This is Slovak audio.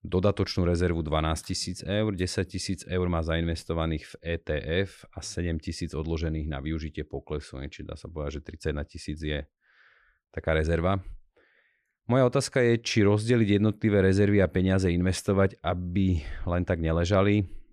dodatočnú rezervu 12 tisíc eur, 10 tisíc eur má zainvestovaných v ETF a 7 tisíc odložených na využitie poklesu, nie? čiže dá sa povedať, že 30 na tisíc je taká rezerva. Moja otázka je, či rozdeliť jednotlivé rezervy a peniaze investovať, aby len tak neležali,